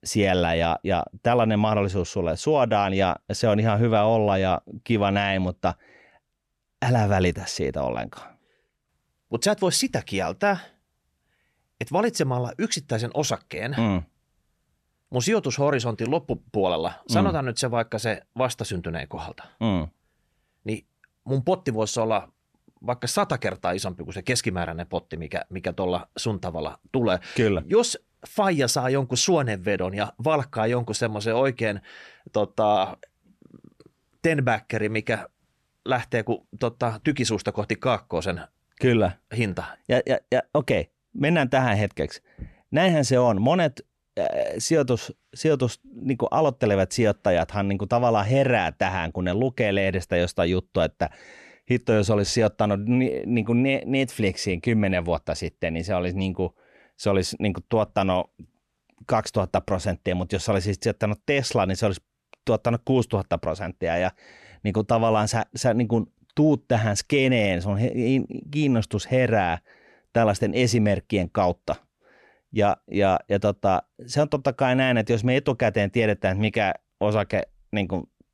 siellä ja, ja tällainen mahdollisuus sulle suodaan ja se on ihan hyvä olla ja kiva näin, mutta älä välitä siitä ollenkaan. Mutta sä et voi sitä kieltää, että valitsemalla yksittäisen osakkeen mm. mun sijoitushorisontin loppupuolella, sanotaan mm. nyt se vaikka se vastasyntyneen kohdalta, mm. niin mun potti voisi olla vaikka sata kertaa isompi kuin se keskimääräinen potti, mikä, mikä tuolla sun tavalla tulee. Kyllä. Jos Faija saa jonkun suonenvedon ja valkkaa jonkun semmoisen oikein tota, tenbäkkäri, mikä lähtee ku, tota, tykisuusta kohti Kaakkoosen kyllä hinta. Ja, ja, ja okei, mennään tähän hetkeksi. Näinhän se on. Monet ä, sijoitus, sijoitus niinku aloittelevat sijoittajathan niinku, tavallaan herää tähän, kun ne lukee lehdestä jostain juttua, että hitto, jos olisi sijoittanut ni, niinku Netflixiin kymmenen vuotta sitten, niin se olisi niin se olisi niin kuin tuottanut 2000 prosenttia, mutta jos olisi olisi sijoittanut Tesla, niin se olisi tuottanut 6000 prosenttia. Ja niin kuin tavallaan sä, sä niin tulet tähän skeneen, on kiinnostus herää tällaisten esimerkkien kautta. Ja, ja, ja tota, se on totta kai näin, että jos me etukäteen tiedetään, että mikä osake niin kuin